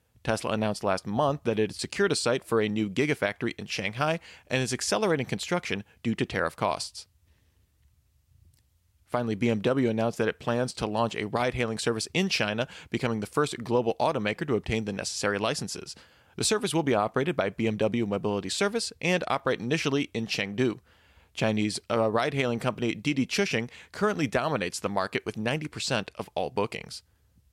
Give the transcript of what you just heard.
Tesla announced last month that it had secured a site for a new gigafactory in Shanghai and is accelerating construction due to tariff costs. Finally, BMW announced that it plans to launch a ride hailing service in China, becoming the first global automaker to obtain the necessary licenses. The service will be operated by BMW Mobility Service and operate initially in Chengdu. Chinese uh, ride hailing company Didi Chushing currently dominates the market with 90% of all bookings.